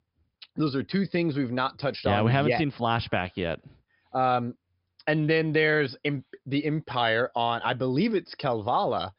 Those are two things we've not touched yeah, on Yeah, we haven't yet. seen Flashback yet. Um, and then there's imp- the Empire on, I believe it's Kalvala,